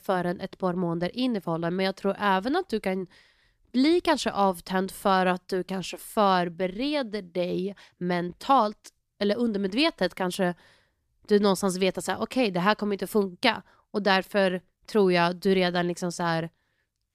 förrän ett par månader in i Men jag tror även att du kan bli kanske avtänd för att du kanske förbereder dig mentalt eller undermedvetet kanske du någonstans vet att så här, okej, okay, det här kommer inte att funka och därför tror jag att du redan liksom så här